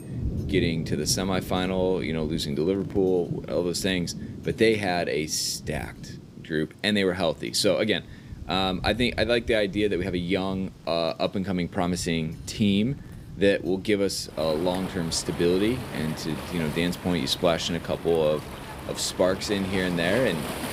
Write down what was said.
getting to the semifinal, you know, losing to Liverpool, all those things. But they had a stacked group and they were healthy. So again, um, I think I like the idea that we have a young, uh, up and coming, promising team that will give us a uh, long term stability. And to you know, Dan's point, you splash in a couple of of sparks in here and there, and